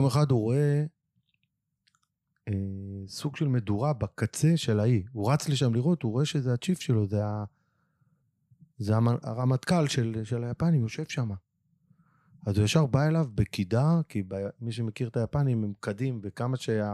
אחד הוא רואה סוג של מדורה בקצה של האי. הוא רץ לשם לראות, הוא רואה שזה הצ'יף שלו, זה ה... זה הרמטכ"ל של, של היפנים יושב שם. אז הוא ישר בא אליו בקידה, כי מי שמכיר את היפנים הם קדים, וכמה